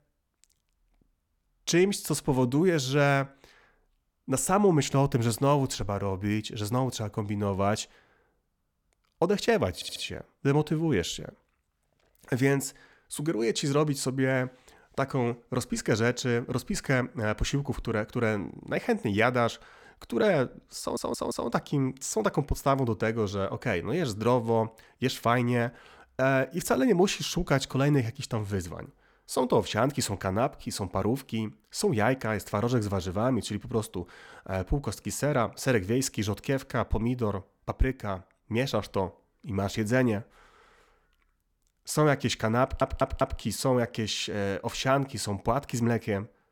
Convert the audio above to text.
czymś, co spowoduje, że na samą myśl o tym, że znowu trzeba robić, że znowu trzeba kombinować. Odechciewać się, demotywujesz się. Więc sugeruję ci zrobić sobie taką rozpiskę rzeczy, rozpiskę posiłków, które, które najchętniej jadasz, które są, takim, są taką podstawą do tego, że okej, okay, no jesz zdrowo, jesz fajnie i wcale nie musisz szukać kolejnych jakichś tam wyzwań. Są to owsianki, są kanapki, są parówki, są jajka, jest twarożek z warzywami, czyli po prostu półkostki sera, serek wiejski, rzodkiewka, pomidor, papryka, mieszasz to i masz jedzenie, są jakieś kanapki, są jakieś owsianki, są płatki z mlekiem,